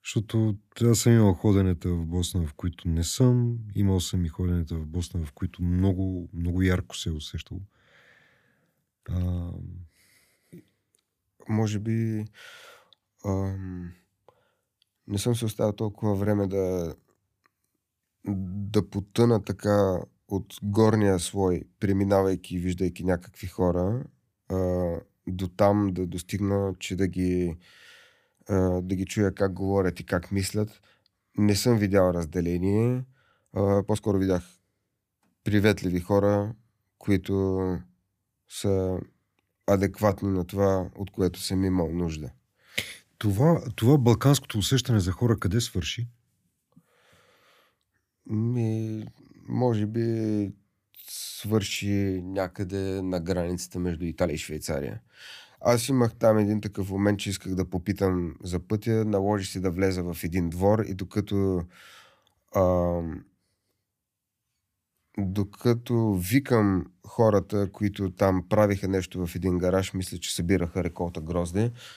аз съм имал ходенето в Босна, в които не съм. Имал съм и ходенето в Босна, в които много, много ярко се е усещало. А... Може би. А... Не съм се оставил толкова време да, да потъна така от горния слой, преминавайки и виждайки някакви хора, до там да достигна, че да ги, да ги чуя, как говорят и как мислят, не съм видял разделение. По-скоро видях приветливи хора, които са адекватни на това, от което съм имал нужда. Това, това балканското усещане за хора къде свърши? Ми, може би свърши някъде на границата между Италия и Швейцария. Аз имах там един такъв момент, че исках да попитам за пътя. Наложи се да влеза в един двор и докато. А, докато викам хората, които там правиха нещо в един гараж, мисля, че събираха реколта грозди